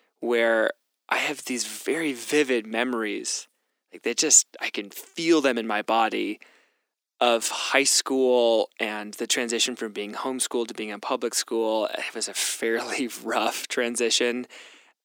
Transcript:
where I have these very vivid memories. Like they just, I can feel them in my body of high school and the transition from being homeschooled to being in public school. It was a fairly rough transition.